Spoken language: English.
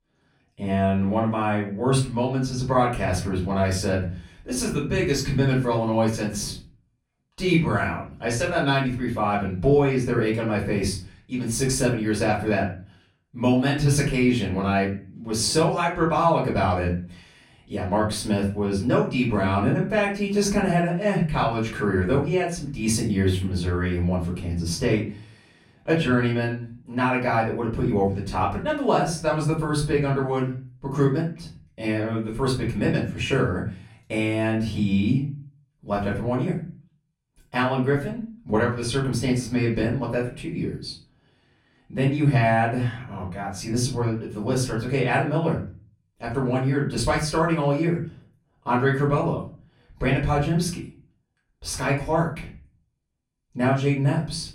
And one of my worst moments as a broadcaster is when I said, This is the biggest commitment for Illinois since D Brown. I said that in 93.5, and boy, is there an on my face even six, seven years after that momentous occasion when I was so hyperbolic about it. Yeah, Mark Smith was no D Brown. And in fact, he just kind of had a eh, college career, though he had some decent years for Missouri and one for Kansas State. A journeyman, not a guy that would have put you over the top. But nonetheless, that was the first big Underwood recruitment, and, or the first big commitment for sure. And he left after one year. Alan Griffin, whatever the circumstances may have been, left after two years. Then you had, oh, God, see, this is where the list starts. Okay, Adam Miller. After one year, despite starting all year, Andre Curbello, Brandon Pajimski, Sky Clark, now Jaden Epps.